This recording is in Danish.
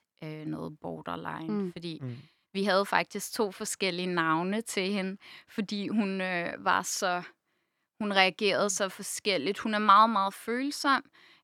øh, noget borderline, mm. fordi mm. vi havde faktisk to forskellige navne til hende, fordi hun øh, var så, hun reagerede så forskelligt. Hun er meget, meget følsom,